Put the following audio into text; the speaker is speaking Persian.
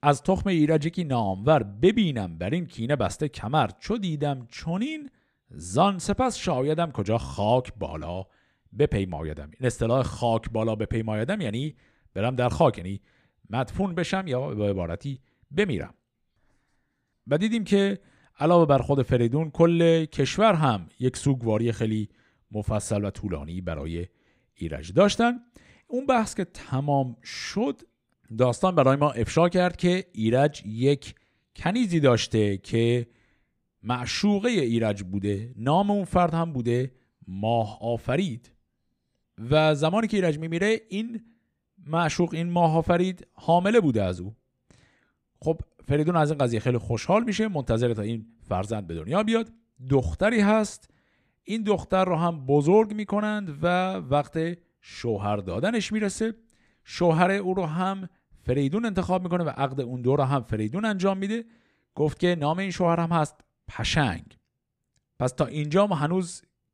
از تخم ایرج یکی نامور ببینم بر این کینه بسته کمر چو دیدم چونین زان سپس شایدم کجا خاک بالا بپیمایدم این اصطلاح خاک بالا بپیمایدم یعنی برم در خاک یعنی مدفون بشم یا به عبارتی بمیرم و دیدیم که علاوه بر خود فریدون کل کشور هم یک سوگواری خیلی مفصل و طولانی برای ایرج داشتن اون بحث که تمام شد داستان برای ما افشا کرد که ایرج یک کنیزی داشته که معشوقه ایرج بوده نام اون فرد هم بوده ماه آفرید. و زمانی که ایرج میمیره این معشوق این ماه آفرید حامله بوده از او خب فریدون از این قضیه خیلی خوشحال میشه منتظر تا این فرزند به دنیا بیاد دختری هست این دختر رو هم بزرگ میکنند و وقت شوهر دادنش میرسه شوهر او رو هم فریدون انتخاب میکنه و عقد اون دو رو هم فریدون انجام میده گفت که نام این شوهر هم هست پشنگ پس تا اینجا هنوز